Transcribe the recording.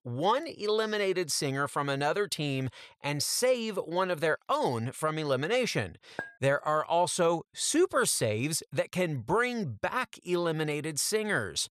one eliminated singer from another team and save one of their own from elimination. There are also super saves that can bring back eliminated singers.